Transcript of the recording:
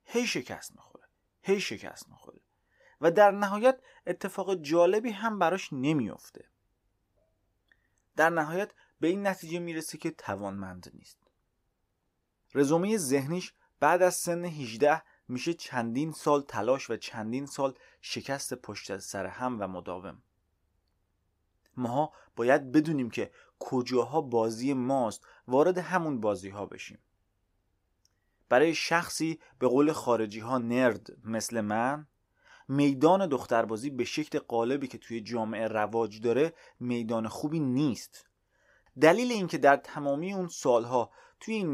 هی کس نخل. هی شکست نخوره و در نهایت اتفاق جالبی هم براش نمیافته در نهایت به این نتیجه میرسه که توانمند نیست رزومه ذهنیش بعد از سن 18 میشه چندین سال تلاش و چندین سال شکست پشت سر هم و مداوم ماها باید بدونیم که کجاها بازی ماست وارد همون بازی ها بشیم برای شخصی به قول خارجی ها نرد مثل من میدان دختربازی به شکل قالبی که توی جامعه رواج داره میدان خوبی نیست دلیل اینکه در تمامی اون سالها توی این